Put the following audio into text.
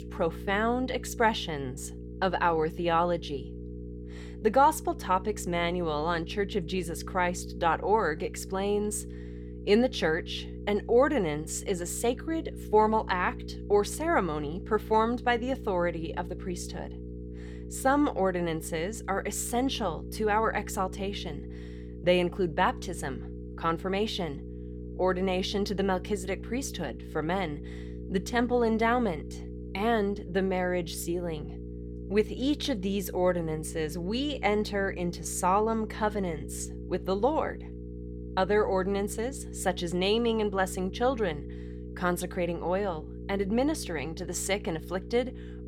profound expressions of our theology. The Gospel Topics manual on churchofjesuschrist.org explains in the church an ordinance is a sacred formal act or ceremony performed by the authority of the priesthood. Some ordinances are essential to our exaltation. They include baptism, confirmation, ordination to the melchizedek priesthood for men, the temple endowment, and the marriage sealing. With each of these ordinances, we enter into solemn covenants with the Lord. Other ordinances, such as naming and blessing children, consecrating oil, and administering to the sick and afflicted,